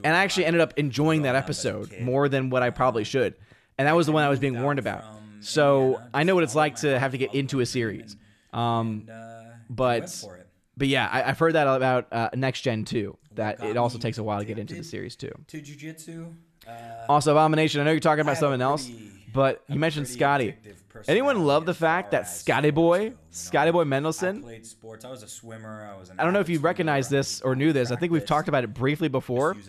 and I actually ended up enjoying that episode more than what I probably should, and that was the one I was being warned about. So I know what it's like to have to get into a series, um, but, but yeah, I, I've heard that about uh, next gen too. That it also takes a while to get into the series too. Also, abomination. I know you're talking about something else, but you mentioned Scotty. Anyone love the fact that Scotty boy, Scotty boy Mendelssohn. I don't know if you recognize this or knew this. I think we've talked about it briefly before.